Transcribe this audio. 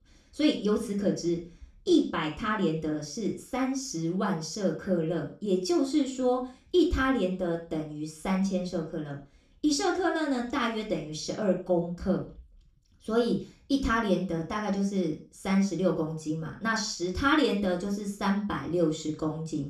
。所以由此可知，一百塔连德是三十万舍克勒，也就是说一塔连德等于三千舍克勒，一舍克勒呢大约等于十二公克。所以一他连得大概就是三十六公斤嘛，那十他连得就是三百六十公斤